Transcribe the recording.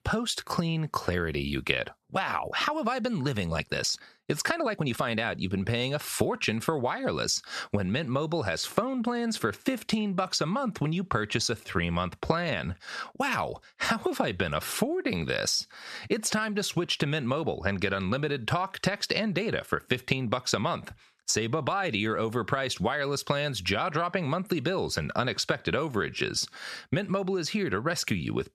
post-clean clarity you get Wow, how have I been living like this? It's kind of like when you find out you've been paying a fortune for wireless, when Mint Mobile has phone plans for fifteen bucks a month when you purchase a three-month plan. Wow, how have I been affording this? It's time to switch to Mint Mobile and get unlimited talk, text, and data for fifteen bucks a month. Say bye-bye to your overpriced wireless plans, jaw dropping monthly bills, and unexpected overages. Mint Mobile is here to rescue you with